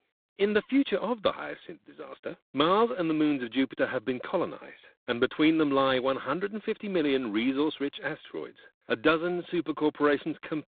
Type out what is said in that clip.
In the future of the Hyacinth Disaster, Mars and the moons of Jupiter have been colonized, and between them lie 150 million resource-rich asteroids. A dozen supercorporations